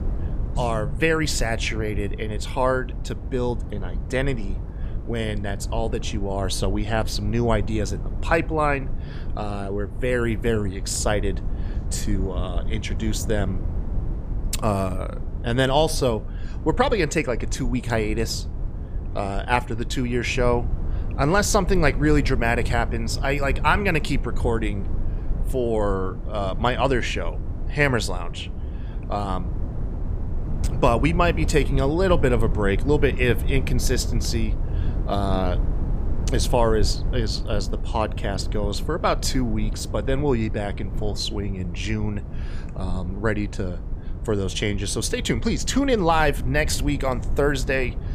are very saturated, and it's hard to build an identity when that's all that you are. So, we have some new ideas in the pipeline. Uh, we're very, very excited to uh, introduce them. Uh, and then also, we're probably gonna take like a two week hiatus, uh, after the two year show, unless something like really dramatic happens. I like, I'm gonna keep recording for uh, my other show, Hammer's Lounge. Um, but we might be taking a little bit of a break a little bit of inconsistency uh, as far as, as as the podcast goes for about two weeks but then we'll be back in full swing in june um, ready to for those changes so stay tuned please tune in live next week on thursday